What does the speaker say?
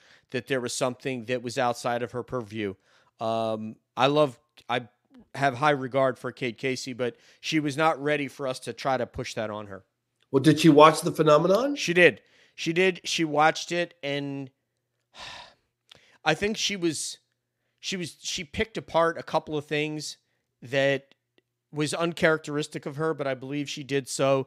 that there was something that was outside of her purview um i love i have high regard for kate casey but she was not ready for us to try to push that on her well did she watch the phenomenon she did she did, she watched it, and I think she was, she was, she picked apart a couple of things that was uncharacteristic of her, but I believe she did so